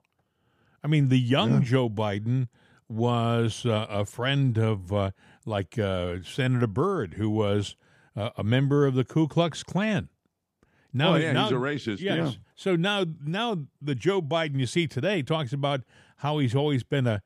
I mean, the young yeah. Joe Biden was uh, a friend of, uh, like, uh, Senator Byrd, who was... Uh, a member of the Ku Klux Klan. Now, oh yeah, now, he's a racist. yes. You know. So now, now the Joe Biden you see today talks about how he's always been a,